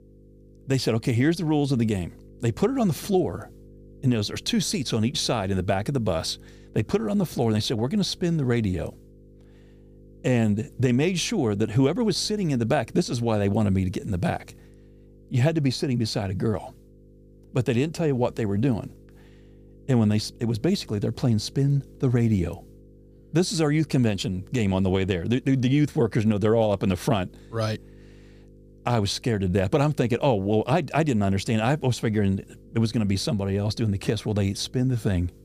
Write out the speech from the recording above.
they said, okay, here's the rules of the game. They put it on the floor, and there's there two seats on each side in the back of the bus. They put it on the floor, and they said, we're going to spin the radio. And they made sure that whoever was sitting in the back, this is why they wanted me to get in the back. You had to be sitting beside a girl, but they didn't tell you what they were doing. And when they, it was basically they're playing spin the radio. This is our youth convention game on the way there. The, the youth workers you know they're all up in the front. Right. I was scared to death, but I'm thinking, Oh, well, I, I didn't understand. I was figuring it was gonna be somebody else doing the kiss. Well they spin the thing.